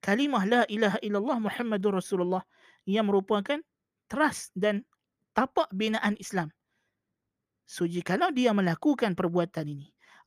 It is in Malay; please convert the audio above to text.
kalimah la ilaha illallah Muhammadur Rasulullah yang merupakan teras dan tapak binaan Islam. So, kalau dia melakukan perbuatan ini